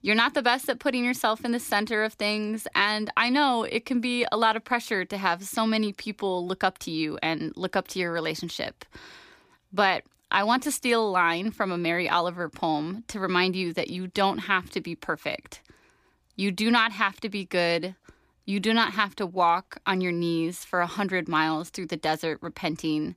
you're not the best at putting yourself in the center of things and i know it can be a lot of pressure to have so many people look up to you and look up to your relationship but i want to steal a line from a mary oliver poem to remind you that you don't have to be perfect you do not have to be good you do not have to walk on your knees for a hundred miles through the desert repenting